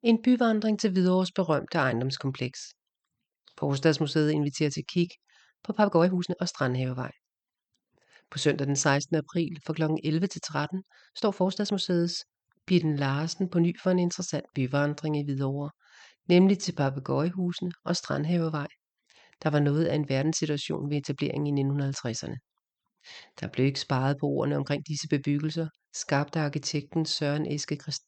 En byvandring til Hvidovres berømte ejendomskompleks. Forstadsmuseet inviterer til kig på Papagøjehusene og Strandhavevej. På søndag den 16. april fra kl. 11 til 13 står Forstadsmuseets Bitten Larsen på ny for en interessant byvandring i Hvidovre, nemlig til Papagøjehusene og Strandhavevej. Der var noget af en verdenssituation ved etableringen i 1950'erne. Der blev ikke sparet på ordene omkring disse bebyggelser, skabte arkitekten Søren Eske